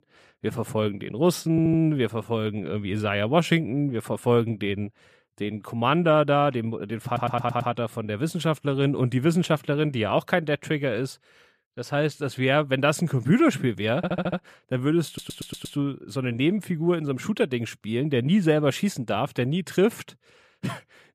wir verfolgen den Russen, wir verfolgen irgendwie Isaiah Washington, wir verfolgen den, den Commander da, den, den Vater von der Wissenschaftlerin und die Wissenschaftlerin, die ja auch kein Dead Trigger ist. Das heißt, dass wäre, wenn das ein Computerspiel wäre, dann würdest du so eine Nebenfigur in so einem Shooter Ding spielen, der nie selber schießen darf, der nie trifft,